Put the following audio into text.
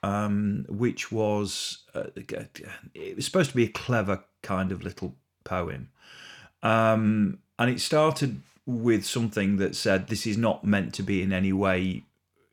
which was uh, it was supposed to be a clever kind of little poem, um, and it started with something that said this is not meant to be in any way